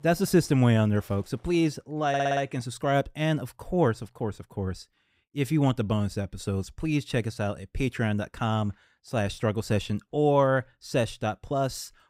the system way on there, folks. So please like and subscribe, and of course, of course, of course, if you want the bonus episodes, please check us out at patreon.com slash strugglesession or sesh.plus